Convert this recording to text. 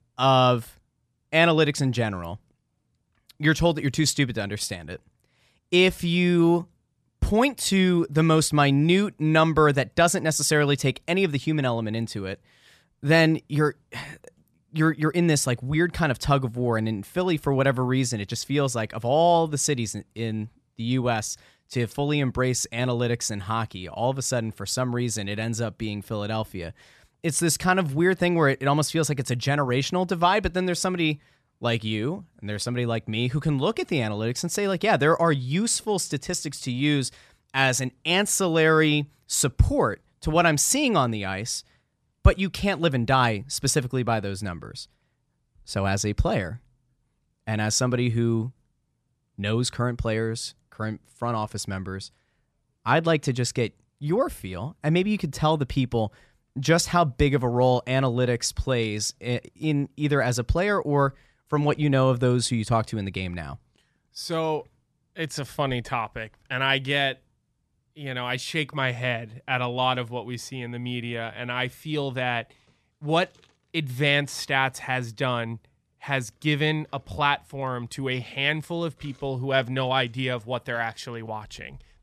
of analytics in general you're told that you're too stupid to understand it if you point to the most minute number that doesn't necessarily take any of the human element into it then you're, you're you're in this like weird kind of tug of war and in Philly for whatever reason it just feels like of all the cities in the US to fully embrace analytics and hockey all of a sudden for some reason it ends up being Philadelphia it's this kind of weird thing where it almost feels like it's a generational divide. But then there's somebody like you and there's somebody like me who can look at the analytics and say, like, yeah, there are useful statistics to use as an ancillary support to what I'm seeing on the ice, but you can't live and die specifically by those numbers. So, as a player and as somebody who knows current players, current front office members, I'd like to just get your feel and maybe you could tell the people. Just how big of a role analytics plays in either as a player or from what you know of those who you talk to in the game now? So it's a funny topic, and I get, you know, I shake my head at a lot of what we see in the media. And I feel that what Advanced Stats has done has given a platform to a handful of people who have no idea of what they're actually watching,